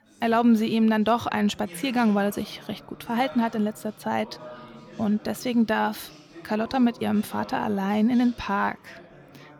erlauben sie ihm dann doch einen Spaziergang, weil er sich recht gut verhalten hat in letzter Zeit. Und deswegen darf Carlotta mit ihrem Vater allein in den Park.